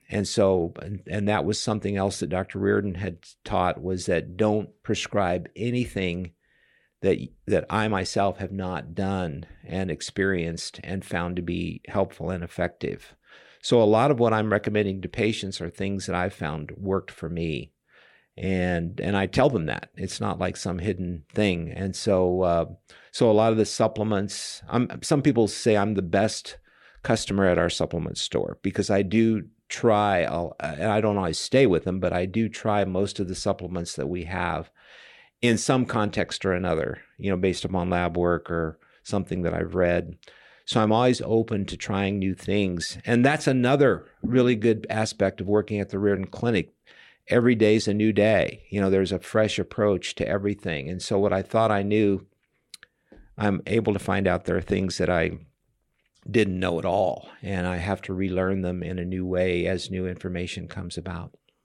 and so and, and that was something else that dr reardon had taught was that don't prescribe anything that, that I myself have not done and experienced and found to be helpful and effective so a lot of what I'm recommending to patients are things that I've found worked for me and and I tell them that it's not like some hidden thing and so uh, so a lot of the supplements I'm some people say I'm the best customer at our supplement store because I do try I'll, and I don't always stay with them but I do try most of the supplements that we have in some context or another you know based upon lab work or something that i've read so i'm always open to trying new things and that's another really good aspect of working at the reardon clinic every day is a new day you know there's a fresh approach to everything and so what i thought i knew i'm able to find out there are things that i didn't know at all and i have to relearn them in a new way as new information comes about